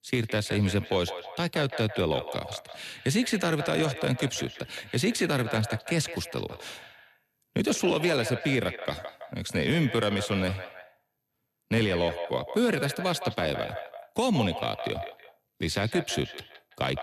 siirtää sen ihmisen pois tai käyttäytyä loukkaavasti. Ja siksi tarvitaan johtajan kypsyyttä ja siksi tarvitaan sitä keskustelua. Nyt jos sulla on vielä se piirakka, ne ympyrä, missä on ne neljä lohkoa, pyöritä sitä vastapäivää. Kommunikaatio lisää kypsyyttä,